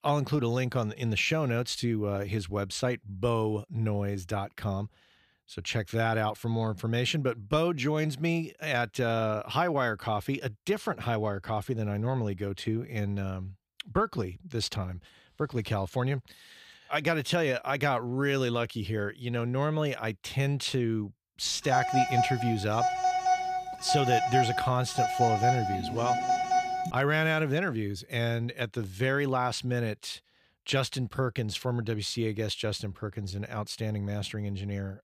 I'll include a link on in the show notes to uh, his website, bonoise.com. So, check that out for more information. But Bo joins me at uh, Highwire Coffee, a different Highwire Coffee than I normally go to in um, Berkeley this time, Berkeley, California. I got to tell you, I got really lucky here. You know, normally I tend to stack the interviews up so that there's a constant flow of interviews. Well, I ran out of interviews. And at the very last minute, Justin Perkins, former WCA guest Justin Perkins, an outstanding mastering engineer,